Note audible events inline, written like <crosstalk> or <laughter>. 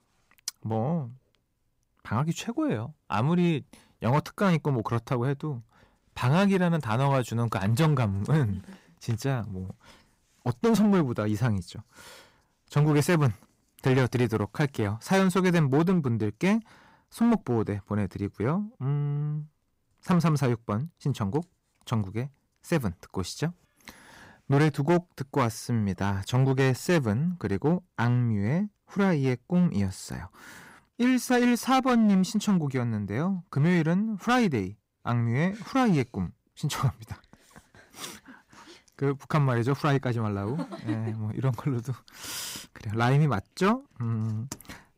뭐 방학이 최고예요. 아무리 영어 특강 있고 뭐 그렇다고 해도 방학이라는 단어가 주는 그 안정감은 <laughs> 진짜 뭐 어떤 선물보다 이상이죠 전국의 세븐 들려드리도록 할게요 사연 소개된 모든 분들께 손목 보호대 보내드리고요 음, 3346번 신청곡 전국의 세븐 듣고 오시죠 노래 두곡 듣고 왔습니다 전국의 세븐 그리고 악뮤의 후라이의 꿈이었어요 1414번님 신청곡이었는데요 금요일은 프라이데이 악뮤의 후라이의 꿈 신청합니다 그 북한 말이죠, 후라이까지 말라고. 예, 네, 뭐 이런 걸로도 그래. 라임이 맞죠? 음,